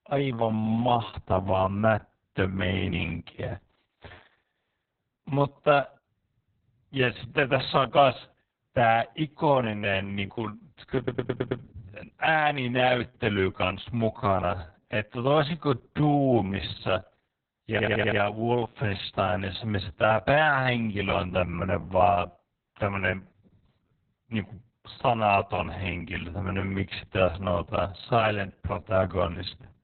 aivan mahtavaa mättömeininkiä. Mutta, ja sitten tässä on myös tämä ikoninen ääni niinku, ääninäyttely kanssa mukana, että toisin Doomissa ja Wolfensteinissa, missä tämä päähenkilö on tämmöinen vaan tämmöinen niinku, sanaton henkilö, tämmöinen, miksi tämä sanotaan, silent protagonist,